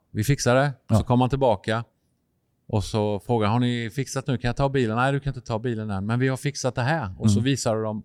vi fixar det. Så ja. kom han tillbaka och så frågade har ni fixat nu kan jag ta bilen? Nej du kan inte ta bilen än men vi har fixat det här. Och mm. så visade de